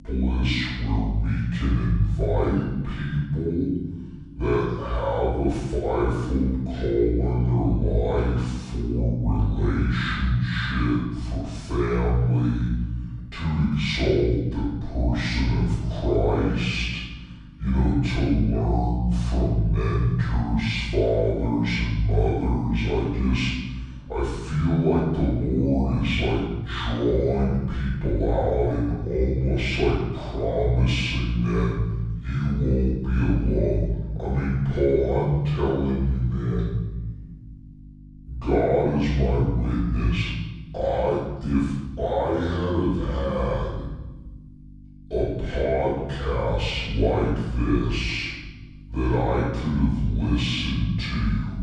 where we can invite people that have a fivefold call in their life for relationship, for family, to exalt the person of Christ. You know, to learn from mentors, fathers, and mothers. I just, I feel like the Lord is like drawing people out and almost like promising them, "You won't be alone." I mean, Paul, I'm telling you, man, God is my witness. I, if I had have had. A podcast like this that I could have listened to